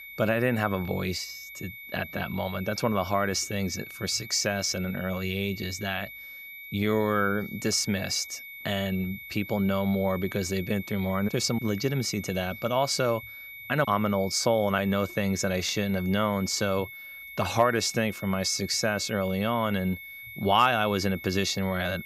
but I didn't have a voice to, at that moment. That's one of the hardest things that for success in an early age is that you're dismissed, and people know more because they've been through more. And there's some legitimacy to that, but also. I know I'm an old soul, and I know things that I shouldn't have known. So, the hardest thing for my success early on, and why I was in a position where I had